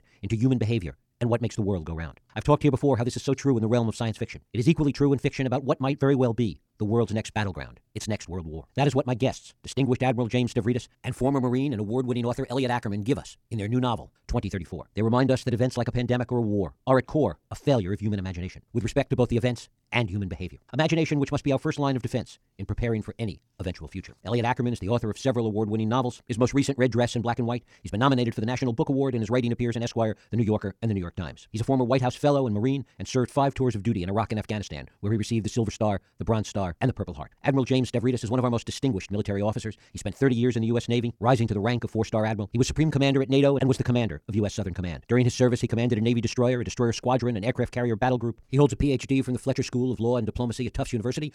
into human behavior and what makes the world go round. I've talked here before how this is so true in the realm of science fiction. It is equally true in fiction about what might very well be the world's next battleground, its next world war. That is what my guests, distinguished Admiral James Stavridis and former Marine and award-winning author Elliot Ackerman give us. In their new novel, 2034, they remind us that events like a pandemic or a war are at core a failure of human imagination with respect to both the events and human behavior. Imagination, which must be our first line of defense in preparing for any eventual future elliot ackerman is the author of several award-winning novels his most recent red dress in black and white he's been nominated for the national book award and his writing appears in esquire the new yorker and the new york times he's a former white house fellow and marine and served five tours of duty in iraq and afghanistan where he received the silver star the bronze star and the purple heart. Admiral James Stavridis is one of our most distinguished military officers. He spent 30 years in the U.S. Navy, rising to the rank of four-star admiral. He was Supreme Commander at NATO and was the commander of U.S. Southern Command. During his service, he commanded a Navy destroyer, a destroyer squadron, an aircraft carrier battle group. He holds a Ph.D. from the Fletcher School of Law and Diplomacy at Tufts University,